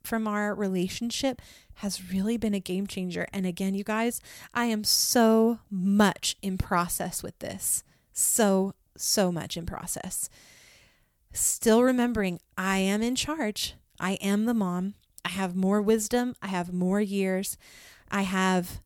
from our relationship has really been a game changer. And again, you guys, I am so much in process with this. So, so much in process. Still remembering, I am in charge. I am the mom. I have more wisdom. I have more years. I have